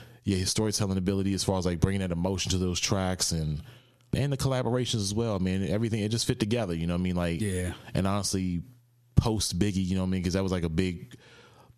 yeah his storytelling ability as far as like bringing that emotion to those tracks and and the collaborations as well man everything it just fit together you know what i mean like yeah and honestly post biggie you know what i mean because that was like a big